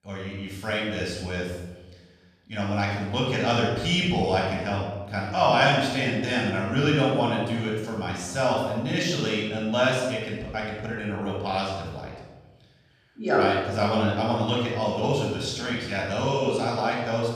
or you, you framed this with, you know, when I can look at other people, I can help kind of. Oh, I understand them, and I really don't want to do it for myself initially, unless it can. Pu- I can put it in a real positive light. Yeah. Right. Because I want to. I want to look at. Oh, those are the strengths. Yeah, those I like those